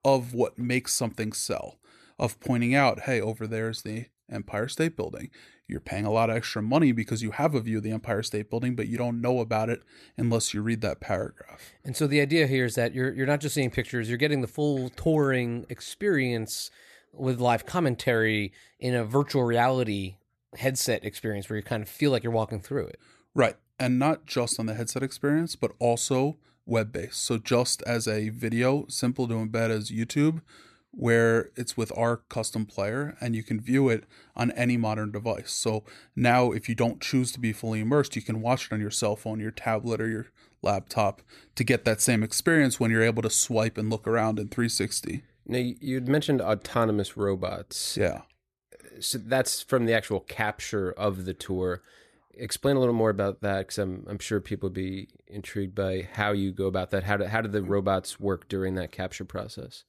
of what makes something sell. Of pointing out, hey, over there is the Empire State Building. You're paying a lot of extra money because you have a view of the Empire State Building, but you don't know about it unless you read that paragraph. And so the idea here is that you're, you're not just seeing pictures, you're getting the full touring experience with live commentary in a virtual reality headset experience where you kind of feel like you're walking through it. Right. And not just on the headset experience, but also web based. So just as a video, simple to embed as YouTube. Where it's with our custom player, and you can view it on any modern device. So now, if you don't choose to be fully immersed, you can watch it on your cell phone, your tablet, or your laptop to get that same experience when you're able to swipe and look around in 360. Now, you'd mentioned autonomous robots. Yeah. So that's from the actual capture of the tour. Explain a little more about that because i'm I'm sure people would be intrigued by how you go about that how do, How did the robots work during that capture process?